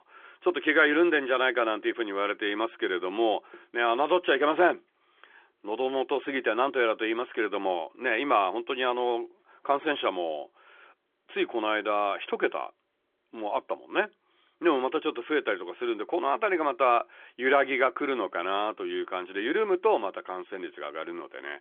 、ちょっと気が緩んでんじゃないかなんていうふうに言われていますけれども、ね、侮っちゃいけません、喉元すぎてなんとやらと言いますけれども、ね今、本当にあの感染者もついこの間、1桁もあったもんね。でもまたちょっと増えたりとかするんでこの辺りがまた揺らぎが来るのかなという感じで緩むとまた感染率が上がるのでね